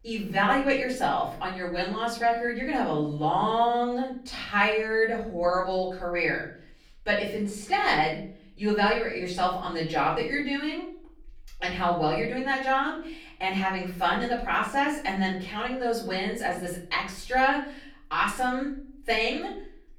evaluate yourself on your win loss record, you're going to have a long, tired, horrible career. But if instead you evaluate yourself on the job that you're doing and how well you're doing that job and having fun in the process and then counting those wins as this extra awesome, thing